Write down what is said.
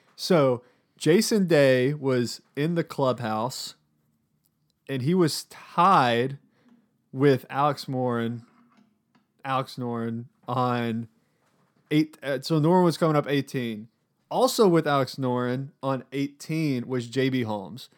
So Jason Day was in the clubhouse and he was tied with Alex Morin, Alex Norin on eight. So Norin was coming up 18. Also, with Alex Norin on 18 was JB Holmes.